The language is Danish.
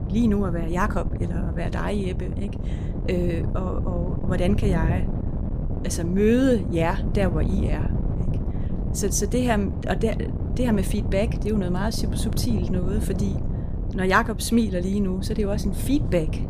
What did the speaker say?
lige nu at være Jakob eller at være dig, Jeppe? Og hvordan kan jeg altså, møde jer der, hvor I er? Så det her, og det her med feedback, det er jo noget meget subtilt noget, fordi når Jakob smiler lige nu, så er det jo også en feedback,